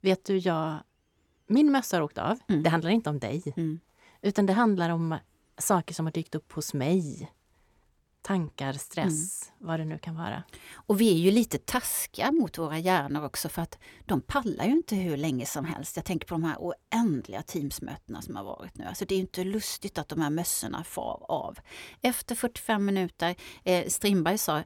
vet du jag, min mössa har åkt av, mm. det handlar inte om dig. Mm. Utan det handlar om saker som har dykt upp hos mig. Tankar, stress, mm. vad det nu kan vara. Och vi är ju lite taskiga mot våra hjärnor också för att de pallar ju inte hur länge som helst. Jag tänker på de här oändliga Teamsmötena som har varit nu. Alltså det är inte lustigt att de här mössorna får av. Efter 45 minuter, eh, Strindberg sa